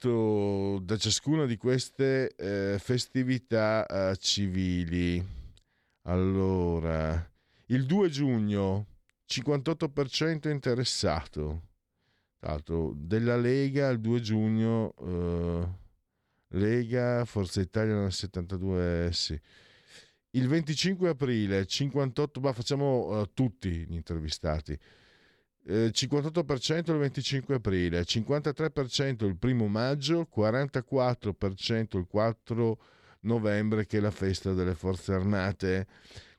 da ciascuna di queste eh, festività eh, civili? Allora, il 2 giugno, 58% interessato tra l'altro, della Lega, il 2 giugno, eh, Lega, Forza Italia, 72, eh, sì. Il 25 aprile, 58, bah, facciamo eh, tutti gli intervistati. 58% il 25 aprile, 53% il 1 maggio, 44% il 4 novembre che è la festa delle forze armate.